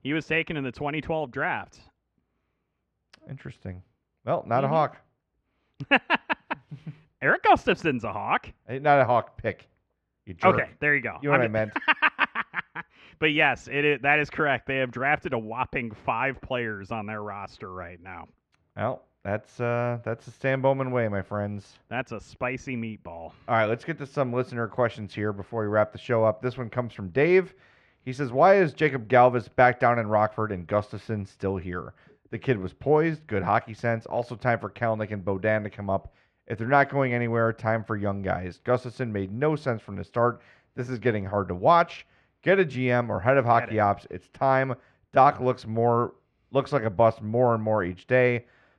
he was taken in the 2012 draft interesting well not mm-hmm. a hawk eric gustafson's a hawk not a hawk pick you jerk. okay there you go you know I'm what good. i meant but yes it is, that is correct they have drafted a whopping five players on their roster right now well, that's uh, that's the Stan Bowman way, my friends. That's a spicy meatball. All right, let's get to some listener questions here before we wrap the show up. This one comes from Dave. He says, "Why is Jacob Galvez back down in Rockford and Gustafson still here? The kid was poised, good hockey sense. Also, time for Kalnick and Bodan to come up. If they're not going anywhere, time for young guys. Gustafson made no sense from the start. This is getting hard to watch. Get a GM or head of hockey ops. It's time. Doc looks more looks like a bust more and more each day."